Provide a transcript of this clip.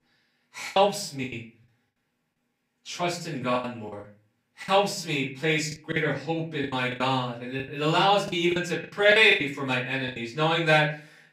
helps me trust in God more. Helps me place greater hope in my God. And it allows me even to pray for my enemies, knowing that